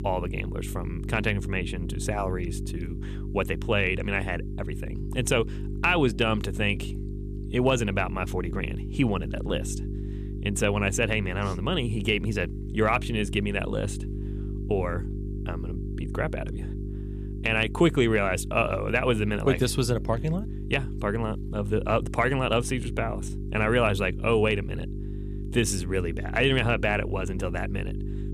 all the gamblers from contact information to salaries to what they played. I mean, I had everything. And so I was dumb to think it wasn't about my 40 grand. He wanted that list. And so when I said, "Hey, man, I don't have the money," he gave me. He said, "Your option is give me that list, or I'm going to beat the crap out of you." And I quickly realized, "Uh oh, that was the minute." Wait, like this was in a parking lot. Yeah, parking lot of the uh, the parking lot of Caesar's Palace, and I realized like, oh wait a minute, this is really bad. I didn't know how bad it was until that minute